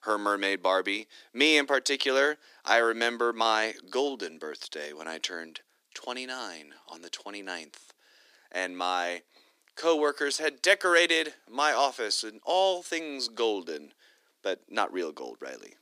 her mermaid Barbie. Me in particular, I remember my golden birthday when I turned 29 on the 29th and my coworkers had decorated my office in all things golden. But not real gold, Riley.